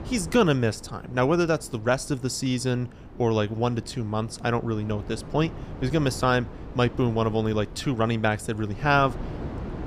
he's gonna miss time now. Whether that's the rest of the season or like one to two months, I don't really know at this point. But he's gonna miss time. Mike Boone, one of only like two running backs that really have.